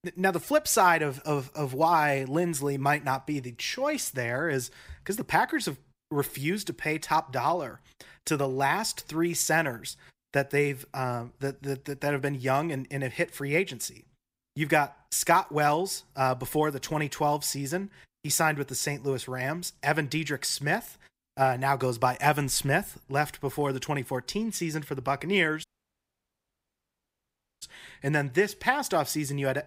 th- now, the flip side of, of, of why Lindsley might not be the choice there is because the Packers have refused to pay top dollar to the last three centers that, they've, uh, that, that, that, that have been young and, and have hit free agency. You've got Scott Wells uh, before the 2012 season, he signed with the St. Louis Rams, Evan Diedrich Smith. Uh, now goes by Evan Smith. Left before the 2014 season for the Buccaneers, and then this past off season you had